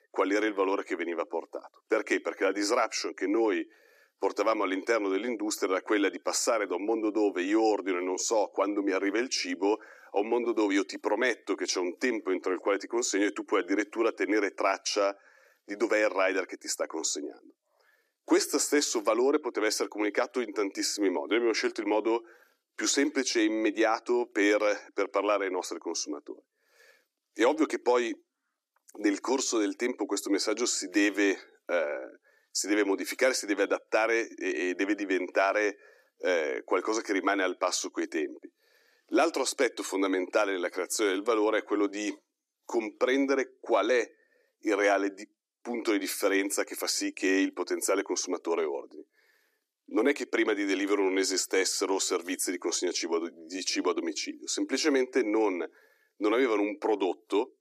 qual era il valore che veniva portato. Perché? Perché la disruption che noi portavamo all'interno dell'industria era quella di passare da un mondo dove io ordino e non so quando mi arriva il cibo, a un mondo dove io ti prometto che c'è un tempo entro il quale ti consegno e tu puoi addirittura tenere traccia di dov'è il rider che ti sta consegnando. Questo stesso valore poteva essere comunicato in tantissimi modi. Noi abbiamo scelto il modo più semplice e immediato per, per parlare ai nostri consumatori. È ovvio che poi nel corso del tempo questo messaggio si deve, eh, si deve modificare, si deve adattare e deve diventare eh, qualcosa che rimane al passo con i tempi. L'altro aspetto fondamentale della creazione del valore è quello di comprendere qual è il reale di- punto di differenza che fa sì che il potenziale consumatore ordini. Non è che prima di delivery non esistessero servizi di consegna cibo, di cibo a domicilio, semplicemente non, non avevano un prodotto.